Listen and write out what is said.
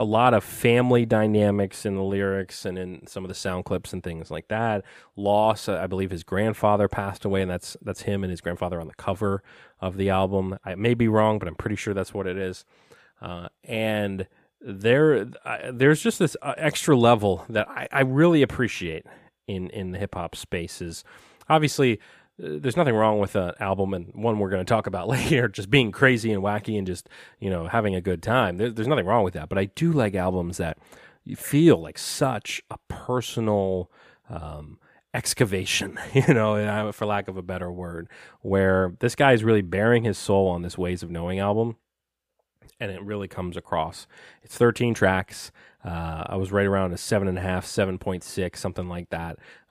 a lot of family dynamics in the lyrics and in some of the sound clips and things like that. Loss, I believe his grandfather passed away, and that's that's him and his grandfather on the cover of the album. I may be wrong, but I'm pretty sure that's what it is. Uh, And there, I, there's just this extra level that I, I really appreciate in in the hip hop spaces, obviously. There's nothing wrong with an album, and one we're going to talk about later, just being crazy and wacky and just you know having a good time. There's nothing wrong with that, but I do like albums that you feel like such a personal um, excavation, you know, for lack of a better word, where this guy is really bearing his soul on this Ways of Knowing album, and it really comes across. It's thirteen tracks. Uh, I was right around a, seven and a half, 7.6, something like that.